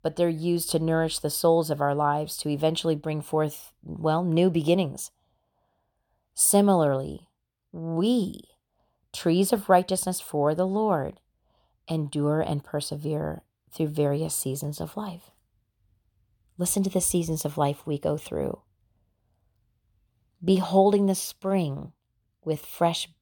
but they're used to nourish the souls of our lives to eventually bring forth, well, new beginnings. Similarly, we, trees of righteousness for the Lord, endure and persevere through various seasons of life. Listen to the seasons of life we go through. Beholding the spring with fresh